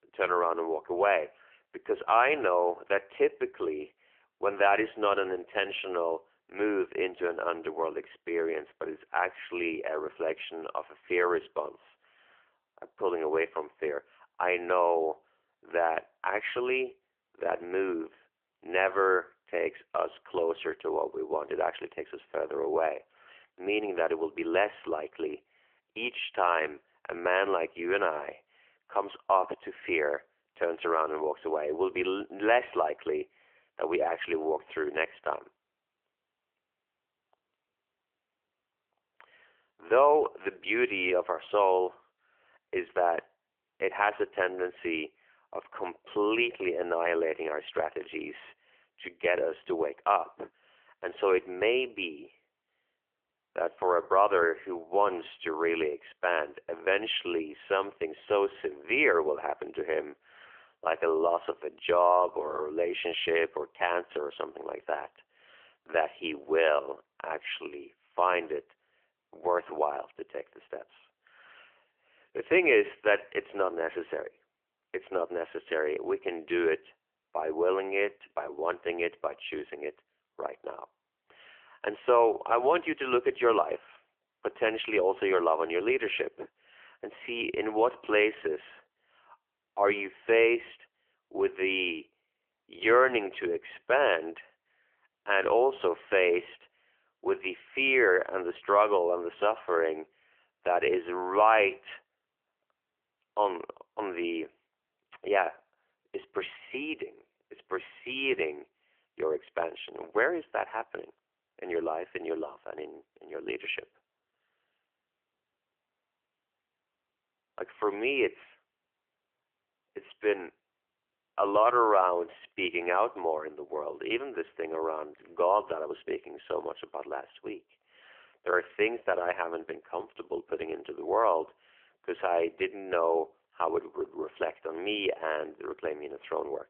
turn around and walk away. Because I know that typically when that is not an intentional move into an underworld experience, but it's actually a reflection of a fear response, a pulling away from fear. I know that actually that move never Takes us closer to what we want. It actually takes us further away. Meaning that it will be less likely each time a man like you and I comes up to fear, turns around and walks away. It will be l- less likely that we actually walk through next time. Though the beauty of our soul is that it has a tendency of completely annihilating our strategies. To get us to wake up. And so it may be that for a brother who wants to really expand, eventually something so severe will happen to him, like a loss of a job or a relationship or cancer or something like that, that he will actually find it worthwhile to take the steps. The thing is that it's not necessary. It's not necessary. We can do it by willing it, by wanting it, by choosing it right now. And so, I want you to look at your life, potentially also your love and your leadership, and see in what places are you faced with the yearning to expand and also faced with the fear and the struggle and the suffering that is right on on the yeah, is preceding is preceding your expansion. Where is that happening in your life, in your love, and in, in your leadership? Like for me it's it's been a lot around speaking out more in the world. Even this thing around God that I was speaking so much about last week. There are things that I haven't been comfortable putting into the world because I didn't know how it would reflect on me and the Reclaim Me in Throne